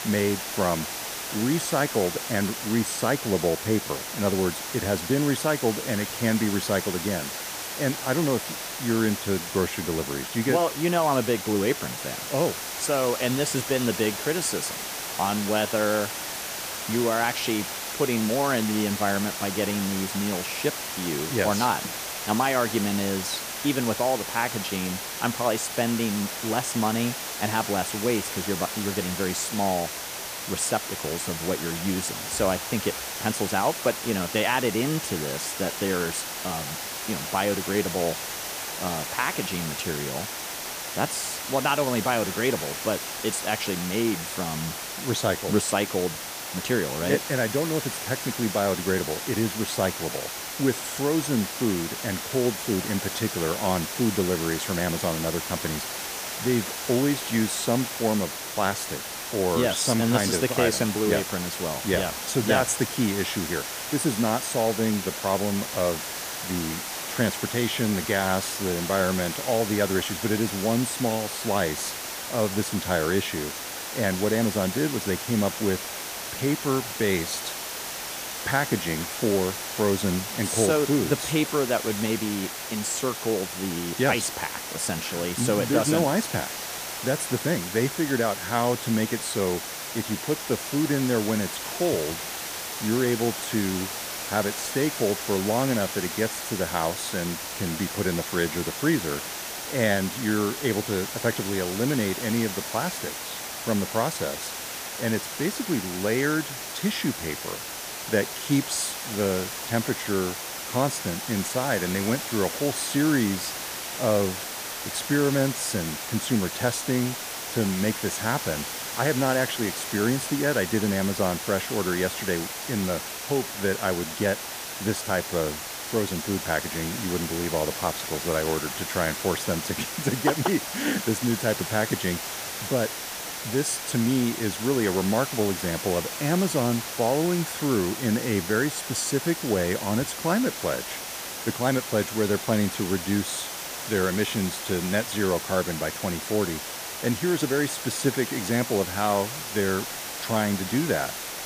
made from recycled and recyclable paper. In other words, it has been recycled and it can be recycled again. And I don't know if you're into grocery deliveries. Do you get. Well, you know, I'm a big Blue Apron fan. Oh. So, and this has been the big criticism on whether you are actually putting more into the environment by getting these meals shipped to you yes. or not. Now, my argument is. Even with all the packaging, I'm probably spending less money and have less waste because you're bu- you're getting very small receptacles of what you're using. So I think it pencils out. But you know, if they added into this that there's uh, you know biodegradable uh, packaging material, that's well not only biodegradable but it's actually made from recycled. recycled material, right? And I don't know if it's technically biodegradable. It is recyclable with frozen food and cold food in particular on food deliveries from Amazon and other companies they've always used some form of plastic or yes, some and kind this is of the case item. in blue yeah. apron as well yeah, yeah. so that's yeah. the key issue here this is not solving the problem of the transportation the gas the environment all the other issues but it is one small slice of this entire issue and what amazon did was they came up with paper based Packaging for frozen and cold so foods. So, the paper that would maybe encircle the yes. ice pack, essentially. So, it There's doesn't. There's no ice pack. That's the thing. They figured out how to make it so if you put the food in there when it's cold, you're able to have it stay cold for long enough that it gets to the house and can be put in the fridge or the freezer. And you're able to effectively eliminate any of the plastics from the process. And it's basically layered tissue paper. That keeps the temperature constant inside. And they went through a whole series of experiments and consumer testing to make this happen. I have not actually experienced it yet. I did an Amazon Fresh order yesterday in the hope that I would get this type of frozen food packaging. You wouldn't believe all the popsicles that I ordered to try and force them to, to get me this new type of packaging. But this to me is really a remarkable example of Amazon following through in a very specific way on its climate pledge. The climate pledge, where they're planning to reduce their emissions to net zero carbon by 2040. And here's a very specific example of how they're trying to do that